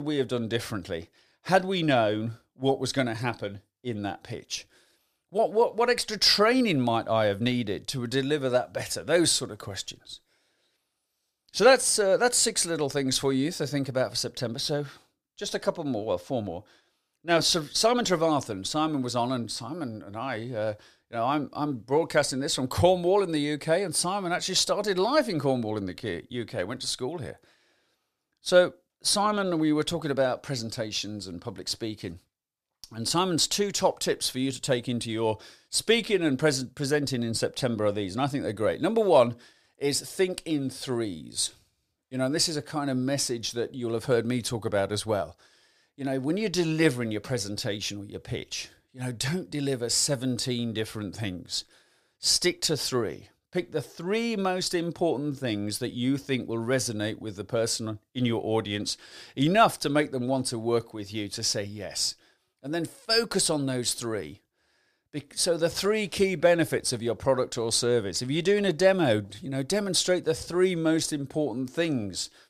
we have done differently had we known what was going to happen in that pitch what what, what extra training might i have needed to deliver that better those sort of questions so that's uh, that's six little things for you to think about for September. So, just a couple more. Well, four more. Now, Sir Simon trevarthen. Simon was on, and Simon and I. Uh, you know, I'm I'm broadcasting this from Cornwall in the UK, and Simon actually started live in Cornwall in the UK. Went to school here. So, Simon, we were talking about presentations and public speaking, and Simon's two top tips for you to take into your speaking and pres- presenting in September are these, and I think they're great. Number one. Is think in threes. You know, and this is a kind of message that you'll have heard me talk about as well. You know, when you're delivering your presentation or your pitch, you know, don't deliver 17 different things. Stick to three. Pick the three most important things that you think will resonate with the person in your audience enough to make them want to work with you to say yes. And then focus on those three. So the three key benefits of your product or service. If you're doing a demo, you know demonstrate the three most important things